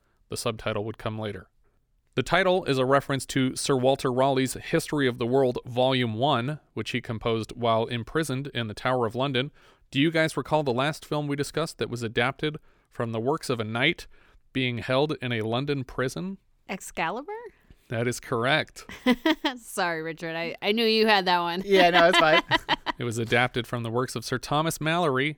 The subtitle would come later. The title is a reference to Sir Walter Raleigh's History of the World, Volume 1, which he composed while imprisoned in the Tower of London. Do you guys recall the last film we discussed that was adapted from the works of a knight? being held in a london prison excalibur that is correct sorry richard I, I knew you had that one yeah no it's fine it was adapted from the works of sir thomas mallory